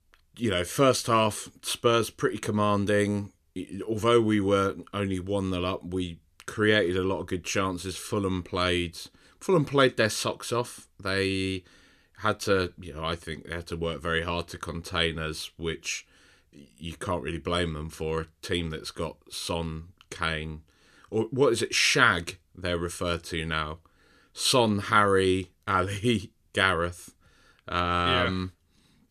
You know, first half, Spurs pretty commanding. Although we were only one nil up, we created a lot of good chances. Fulham played. Fulham played their socks off. They... Had to, you know, I think they had to work very hard to contain us, which you can't really blame them for. A team that's got Son, Kane, or what is it, Shag? They're referred to now. Son, Harry, Ali, Gareth, um